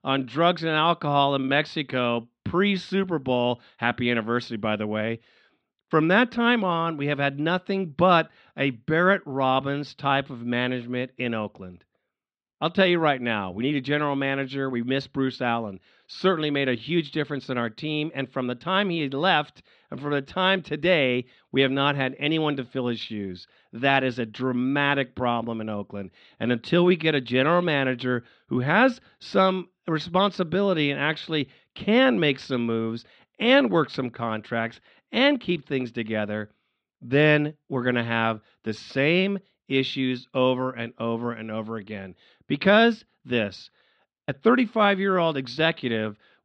on drugs and alcohol in Mexico. Pre Super Bowl, happy anniversary, by the way. From that time on, we have had nothing but a Barrett Robbins type of management in Oakland. I'll tell you right now, we need a general manager. We missed Bruce Allen. Certainly made a huge difference in our team and from the time he left and from the time today, we have not had anyone to fill his shoes. That is a dramatic problem in Oakland and until we get a general manager who has some responsibility and actually can make some moves and work some contracts and keep things together, then we're going to have the same issues over and over and over again because this a 35-year-old executive